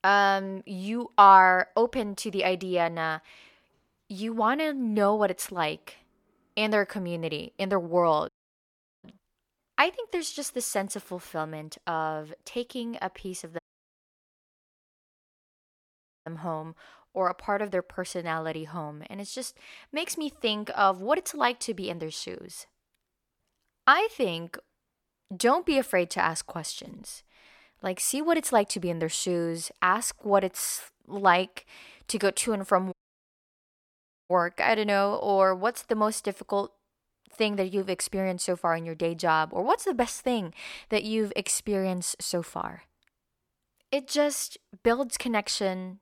um you are open to the idea that nah, you want to know what it's like in their community, in their world. I think there's just this sense of fulfillment of taking a piece of them home or a part of their personality home and it just makes me think of what it's like to be in their shoes. I think don't be afraid to ask questions. Like see what it's like to be in their shoes, ask what it's like to go to and from work, I don't know, or what's the most difficult thing that you've experienced so far in your day job, or what's the best thing that you've experienced so far? It just builds connection,